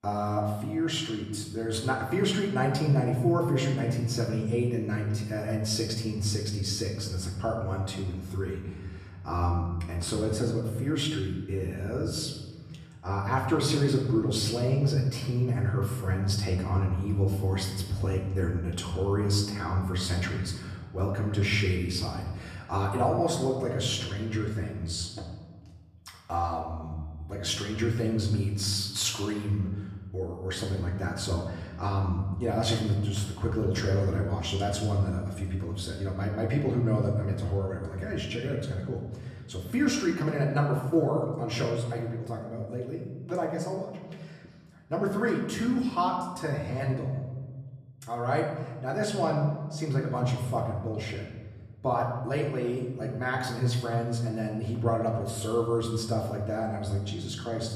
There's not Fear Street 1994, Fear Street 1978, and, 19, uh, and 1666, and it's like part one, two, and three. Um, and so, what it says about Fear Street is. Uh, after a series of brutal slayings, a teen and her friends take on an evil force that's plagued their notorious town for centuries. Welcome to Shady Side. Uh, it almost looked like a Stranger Things, um, like a Stranger Things meets Scream. Or, or something like that. So um, you know, that's just from the just the quick little trailer that I watched. So that's one that a, a few people have said. You know, my my people who know that I'm into horror or whatever, like, Hey, you should check it out. It's kind of cool. So Fear Street coming in at number four on shows I hear people talking about lately that I guess I'll watch. Number three, too hot to handle. All right. Now this one seems like a bunch of fucking bullshit, but lately, like Max and his friends and then he brought it up with servers and stuff like that. And I was like, Jesus Christ